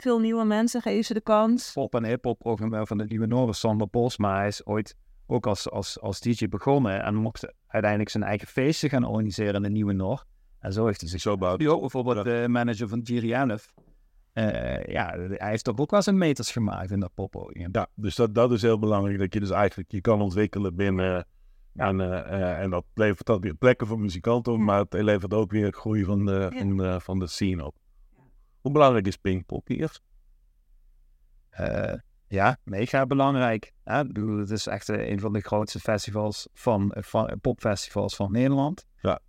Veel nieuwe mensen geven ze de kans. Pop en hip hop-programma van de nieuwe Norge, Sander Bos, maar hij is ooit ook als, als, als dj begonnen en mocht uiteindelijk zijn eigen feestje gaan organiseren in de nieuwe Noor. En zo heeft hij zo so Bijvoorbeeld de manager van Vierianov, uh, yeah, ja, hij heeft toch ook wel zijn meters gemaakt in dat pop Ja, dus dat, dat is heel belangrijk dat je dus eigenlijk je kan ontwikkelen binnen. En, uh, uh, en dat levert dan weer plekken voor muzikanten maar het levert ook weer het groei van de, de, van de scene op. Hoe belangrijk is Pinkpop hier? Uh, ja, mega belangrijk. Hè? Ik bedoel, het is echt uh, een van de grootste festivals van, van, popfestivals van Nederland. Ja.